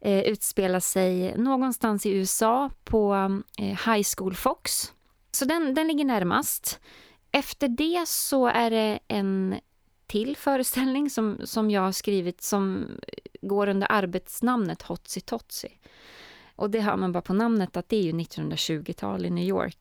Eh, utspelar sig någonstans i USA på eh, High School Fox. Så den, den ligger närmast. Efter det så är det en till föreställning som, som jag har skrivit som går under arbetsnamnet Hotsi Totsi. Och det har man bara på namnet att det är ju 1920-tal i New